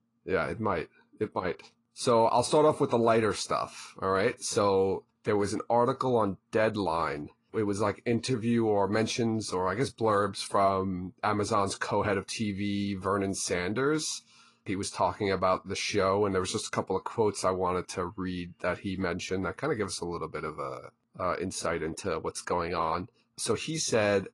Yeah, it might. It might so i'll start off with the lighter stuff all right so there was an article on deadline it was like interview or mentions or i guess blurbs from amazon's co-head of tv vernon sanders he was talking about the show and there was just a couple of quotes i wanted to read that he mentioned that kind of give us a little bit of a uh, insight into what's going on so he said